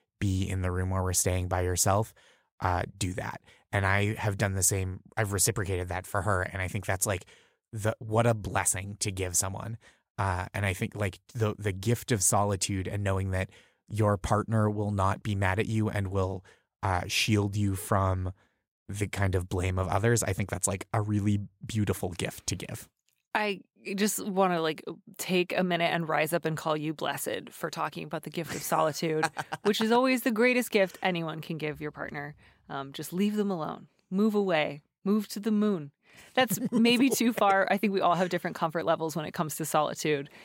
be in the room where we're staying by yourself, uh do that." And I have done the same. I've reciprocated that for her and I think that's like the, what a blessing to give someone, uh, and I think like the the gift of solitude and knowing that your partner will not be mad at you and will uh, shield you from the kind of blame of others. I think that's like a really beautiful gift to give. I just want to like take a minute and rise up and call you blessed for talking about the gift of solitude, which is always the greatest gift anyone can give your partner. Um, just leave them alone. Move away. Move to the moon. That's maybe too far. I think we all have different comfort levels when it comes to solitude,